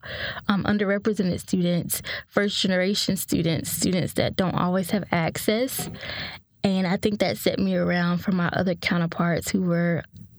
um, underrepresented students, first generation students, students that don't always have access. And I think that set me around for my other counterparts who were